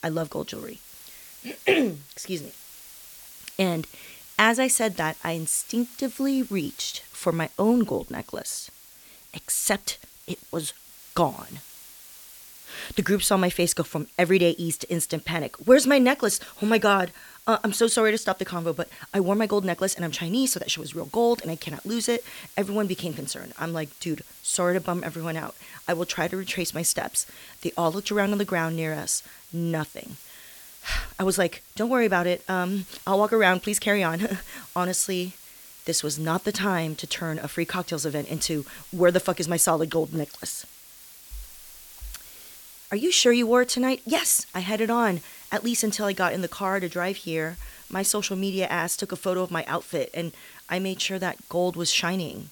I love gold jewelry. Excuse me. And as I said that, I instinctively reached for my own gold necklace, except it was gone. The group saw my face go from everyday ease to instant panic. Where's my necklace? Oh my God. Uh, I'm so sorry to stop the convo, but I wore my gold necklace and I'm Chinese, so that shit was real gold and I cannot lose it. Everyone became concerned. I'm like, dude, sorry to bum everyone out. I will try to retrace my steps. They all looked around on the ground near us, nothing. I was like, don't worry about it. Um, I'll walk around. Please carry on. Honestly, this was not the time to turn a free cocktails event into where the fuck is my solid gold necklace? Are you sure you wore it tonight? Yes, I had it on. At least until I got in the car to drive here, my social media ass took a photo of my outfit and I made sure that gold was shining.